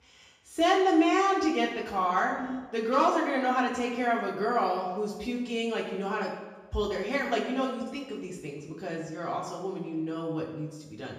send the man to get the car. The girls are going to know how to take care of a girl who's puking. Like, you know how to pull their hair. Like, you know, you think of these things because you're also a woman. You know what needs to be done.